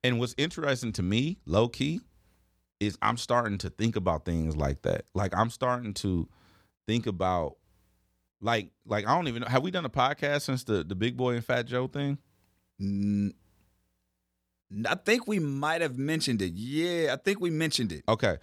and what's interesting to me, low key is i'm starting to think about things like that like i'm starting to think about like like i don't even know have we done a podcast since the the big boy and fat joe thing N- i think we might have mentioned it yeah i think we mentioned it okay